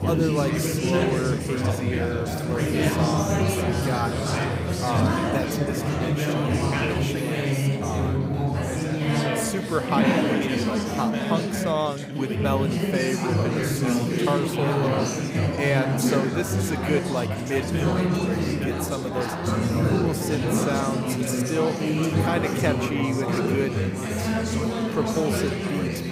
other like slower, hazier, floaty songs. You got uh, That's Mr. Bitch to you, which is uh super high energy like pop punk song with Melanie Faye ripping a sweet guitar solo. Mm-hmm. And so this is a good like midpoint where you get some of those cool synth sounds. It's still kind of catchy with a good Propulsive beat,